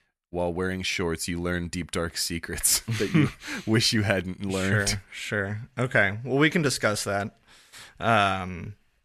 While wearing shorts, you learn deep dark secrets that you wish you hadn't learned. Sure, sure, okay. Well, we can discuss that. Um,